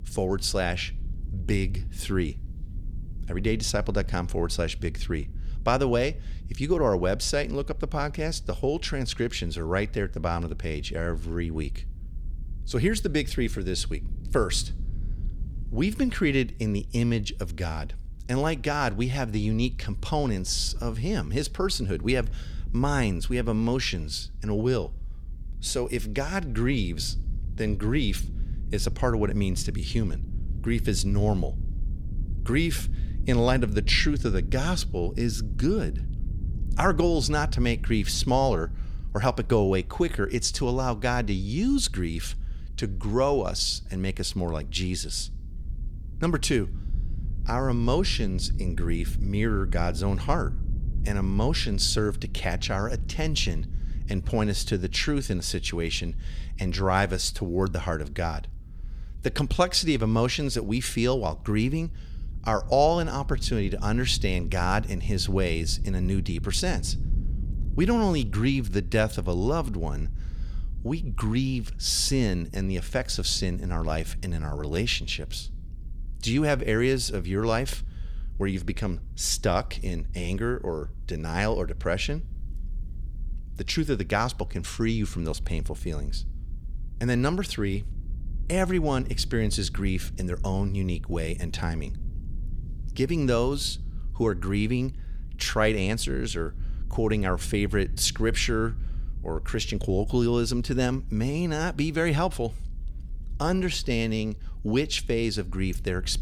forward slash big three. Everydaydisciple.com forward slash big three. By the way, if you go to our website and look up the podcast, the whole transcriptions are right there at the bottom of the page every week. So here's the big three for this week. First, we've been created in the image of God. And like God, we have the unique components of Him, His personhood. We have minds, we have emotions, and a will. So if God grieves, then grief is a part of what it means to be human. Grief is normal. Grief, in light of the truth of the gospel, is good. Our goal is not to make grief smaller or help it go away quicker, it's to allow God to use grief to grow us and make us more like Jesus. Number two. Our emotions in grief mirror God's own heart, and emotions serve to catch our attention and point us to the truth in a situation and drive us toward the heart of God. The complexity of emotions that we feel while grieving are all an opportunity to understand God and his ways in a new, deeper sense. We don't only grieve the death of a loved one, we grieve sin and the effects of sin in our life and in our relationships. Do you have areas of your life where you've become stuck in anger or denial or depression? The truth of the gospel can free you from those painful feelings. And then, number three, everyone experiences grief in their own unique way and timing. Giving those who are grieving trite answers or quoting our favorite scripture or Christian colloquialism to them may not be very helpful. Understanding which phase of grief they're